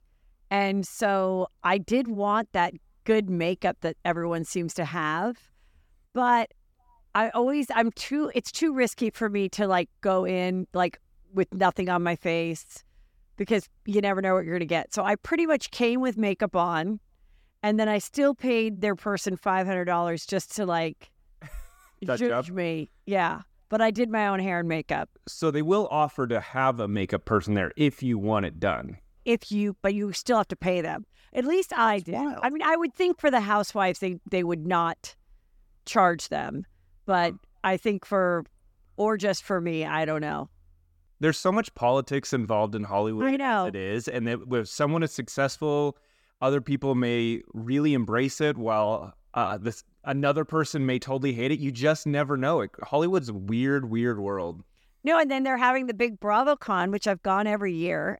And so I did want that good makeup that everyone seems to have, but I always, I'm too, it's too risky for me to like go in like with nothing on my face because you never know what you're gonna get. So I pretty much came with makeup on and then I still paid their person $500 just to like judge up. me. Yeah. But I did my own hair and makeup. So they will offer to have a makeup person there if you want it done. If you, but you still have to pay them. At least That's I do. I mean, I would think for the housewives, they they would not charge them, but um, I think for, or just for me, I don't know. There's so much politics involved in Hollywood. I know it is, and with someone is successful, other people may really embrace it, while uh, this another person may totally hate it. You just never know. It Hollywood's a weird, weird world. No, and then they're having the big Bravo Con, which I've gone every year,